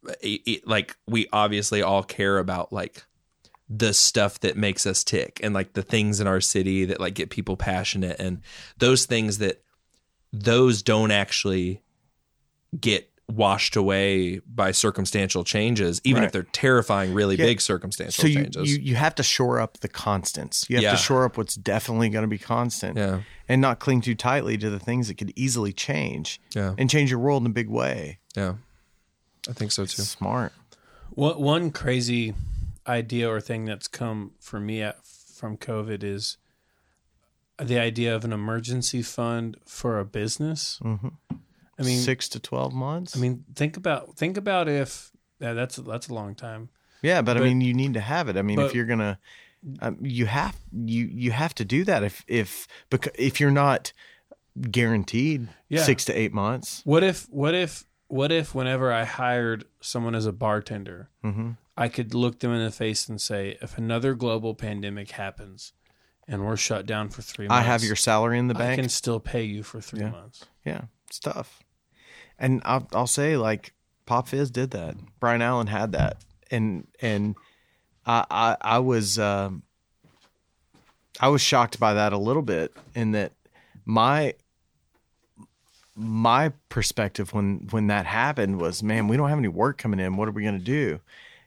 like we obviously all care about like the stuff that makes us tick and like the things in our city that like get people passionate and those things that those don't actually get Washed away by circumstantial changes, even right. if they're terrifying, really yeah. big circumstantial. So you, changes. You, you have to shore up the constants. You have yeah. to shore up what's definitely going to be constant. Yeah, and not cling too tightly to the things that could easily change. Yeah, and change your world in a big way. Yeah, I think so too. It's smart. What one crazy idea or thing that's come for me at, from COVID is the idea of an emergency fund for a business. Mm-hmm. I mean 6 to 12 months? I mean, think about think about if yeah, that's that's a long time. Yeah, but, but I mean, you need to have it. I mean, but, if you're going to um, you have you you have to do that if if if you're not guaranteed yeah. 6 to 8 months. What if what if what if whenever I hired someone as a bartender, mm-hmm. I could look them in the face and say if another global pandemic happens and we're shut down for 3 months, I have your salary in the bank. I can still pay you for 3 yeah. months. Yeah. it's tough. And I'll say like Pop Fizz did that. Brian Allen had that. And and I I, I was uh, I was shocked by that a little bit, in that my my perspective when, when that happened was, man, we don't have any work coming in. What are we gonna do?